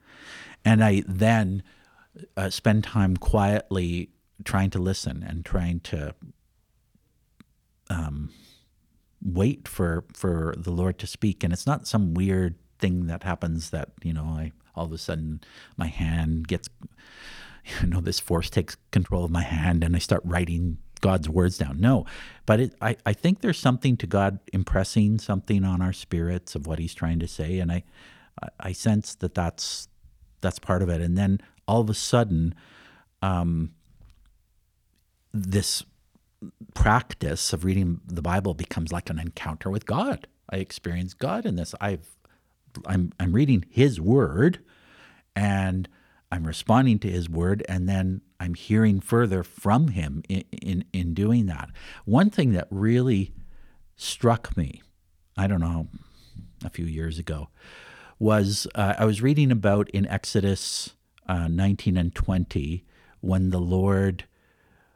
and i then uh, spend time quietly trying to listen and trying to um, wait for for the lord to speak and it's not some weird Thing that happens that you know i all of a sudden my hand gets you know this force takes control of my hand and i start writing god's words down no but it, i i think there's something to god impressing something on our spirits of what he's trying to say and i i sense that that's that's part of it and then all of a sudden um this practice of reading the bible becomes like an encounter with god i experience god in this i've I'm, I'm reading his word and I'm responding to his word, and then I'm hearing further from him in, in, in doing that. One thing that really struck me, I don't know, a few years ago, was uh, I was reading about in Exodus uh, 19 and 20 when the Lord